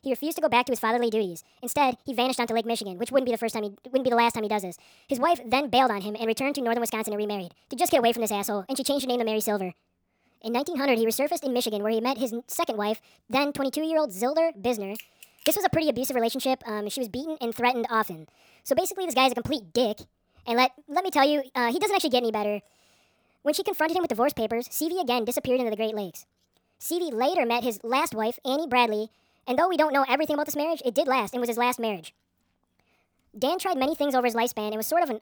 he refused to go back to his fatherly duties. instead, he vanished onto lake michigan, which wouldn't be the first time, he, wouldn't be the last time he does this. His wife then bailed on him and returned to northern Wisconsin and remarried to just get away from this asshole. And she changed her name to Mary Silver. In 1900, he resurfaced in Michigan, where he met his second wife, then 22-year-old Zilder Bisner. This was a pretty abusive relationship. Um, she was beaten and threatened often. So basically, this guy is a complete dick. And let let me tell you, uh, he doesn't actually get any better. When she confronted him with divorce papers, Seavey again disappeared into the Great Lakes. Seavey later met his last wife, Annie Bradley, and though we don't know everything about this marriage, it did last and was his last marriage. Dan tried many things over his lifespan and was sort of an